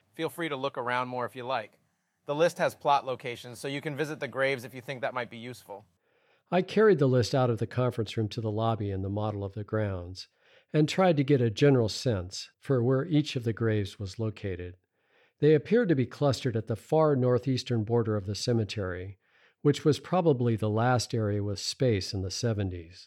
Feel free to look around more if you like. The list has plot locations, so you can visit the graves if you think that might be useful. I carried the list out of the conference room to the lobby in the model of the grounds and tried to get a general sense for where each of the graves was located. They appeared to be clustered at the far northeastern border of the cemetery, which was probably the last area with space in the 70s.